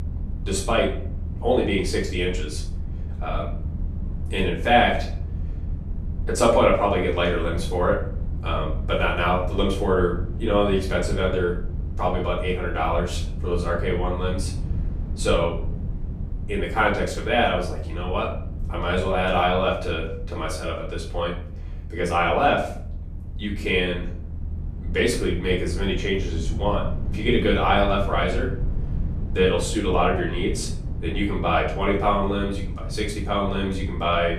despite only being sixty inches. Um, and in fact, at some point I'll probably get lighter limbs for it, um, but not now. The limbs for it are you know on the expensive end; they're probably about eight hundred dollars for those RK1 limbs. So. In the context of that, I was like, you know what? I might as well add ILF to, to my setup at this point because ILF, you can basically make as many changes as you want. If you get a good ILF riser that'll suit a lot of your needs, then you can buy 20 pound limbs, you can buy 60 pound limbs, you can buy